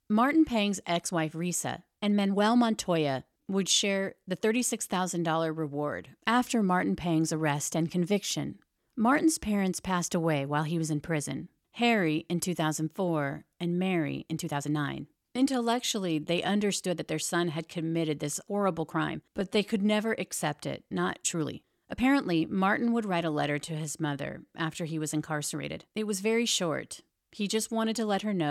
Martin Pang's ex wife Risa, and Manuel Montoya would share the $36,000 reward after Martin Pang's arrest and conviction. Martin's parents passed away while he was in prison Harry in 2004 and Mary in 2009. Intellectually, they understood that their son had committed this horrible crime, but they could never accept it not truly. Apparently, Martin would write a letter to his mother after he was incarcerated. It was very short. He just wanted to let her